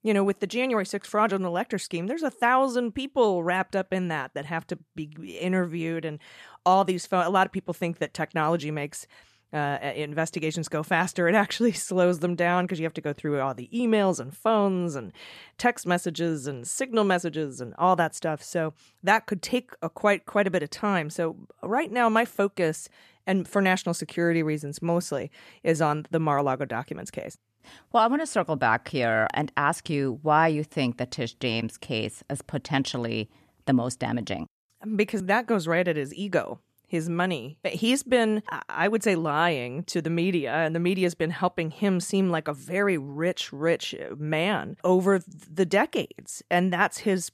you know with the January 6 fraudulent elector scheme there's a thousand people wrapped up in that that have to be interviewed and all these fo- a lot of people think that technology makes uh, investigations go faster, it actually slows them down because you have to go through all the emails and phones and text messages and signal messages and all that stuff. So that could take a quite, quite a bit of time. So, right now, my focus, and for national security reasons mostly, is on the Mar a Lago documents case. Well, I want to circle back here and ask you why you think the Tish James case is potentially the most damaging. Because that goes right at his ego. His money, he's been I would say lying to the media, and the media has been helping him seem like a very rich, rich man over the decades. and that's his